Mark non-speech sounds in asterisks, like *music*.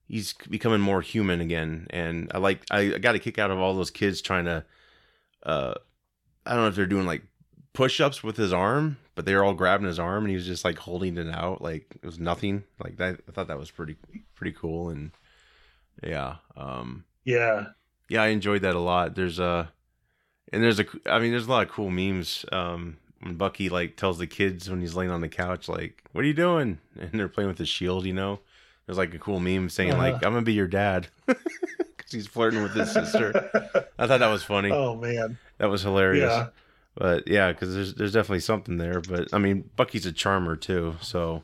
he's becoming more human again. And I like. I, I got a kick out of all those kids trying to. Uh. I don't know if they're doing like push-ups with his arm, but they're all grabbing his arm and he was just like holding it out, like it was nothing. Like that, I thought that was pretty, pretty cool. And yeah, um, yeah, yeah, I enjoyed that a lot. There's a, uh, and there's a, I mean, there's a lot of cool memes. Um, when Bucky like tells the kids when he's laying on the couch, like, "What are you doing?" and they're playing with his shield, you know, there's like a cool meme saying, uh-huh. "Like, I'm gonna be your dad." *laughs* he's flirting with his sister *laughs* i thought that was funny oh man that was hilarious yeah. but yeah because there's, there's definitely something there but i mean bucky's a charmer too so